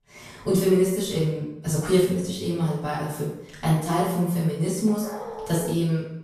und feministisch eben, also queer-feministisch eben halt bei also ein Teil vom Feminismus, das eben